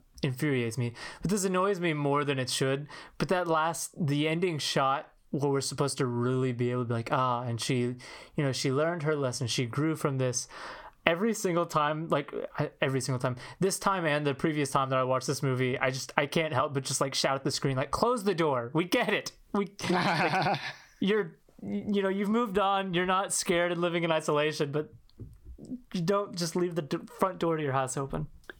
infuriates me but this annoys me more than it should but that last the ending shot where we're supposed to really be able to be like ah and she you know she learned her lesson she grew from this every single time like every single time this time and the previous time that I watched this movie I just I can't help but just like shout at the screen like close the door we get it we get it. Like, you're you know you've moved on you're not scared and living in isolation but you don't just leave the front door to your house open.